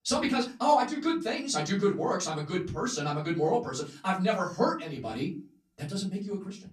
Some because, oh, I do good things, I do good works, I'm a good person, I'm a good moral person, I've never hurt anybody. That doesn't make you a Christian.